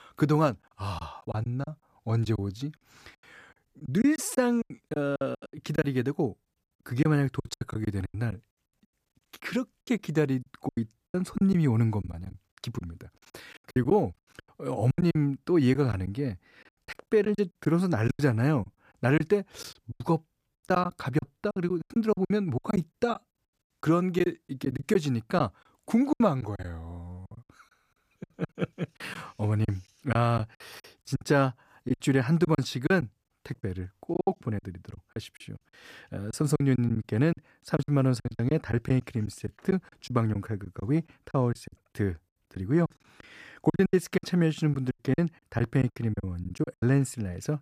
그동안, 아, 왔나? 언제 오지? 늘상, 어, 기다리게 되고, 그게 만약에 도착하게 되는 날, 그렇게 기다리고 있던 손님이 오는 것 마냥 기쁩니다. 그리고, 어머님 또 이해가 가는 게, 택배를 이제 들어서 날르잖아요. 날을 때, 무겁다, 가볍다, 그리고 흔들어 보면 뭐가 있다? 그런 게 이렇게 느껴지니까, 궁금한 거예요. 어머님, 아, 진짜 일주일에 한두 번씩은, 택배를 꼭 보내드리도록 하십시오. 선성윤님께는 30만원 상당의 달팽이 크림 세트, 주방용 칼극가위, 타월 세트 드리고요. 골든디스크에 참여해주시는 분들께는 달팽이 크림의 원조 엘렌슬라에서